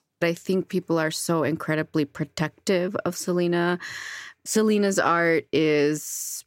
I think people are so incredibly protective of Selena. Selena's art is